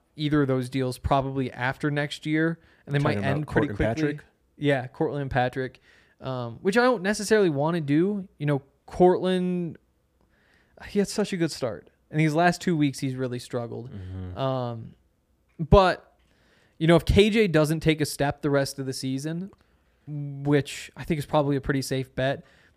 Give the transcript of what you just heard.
Either of those deals probably after next year, and I'm they might end Courtland pretty quickly. And Patrick? Yeah, Courtland and Patrick, um, which I don't necessarily want to do. You know, Cortland, he had such a good start, and these last two weeks he's really struggled. Mm-hmm. Um, but you know, if KJ doesn't take a step the rest of the season, which I think is probably a pretty safe bet,